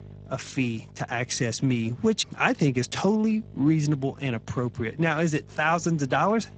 A fee to access me, which I think is totally reasonable and appropriate. Now, is it thousands of dollars?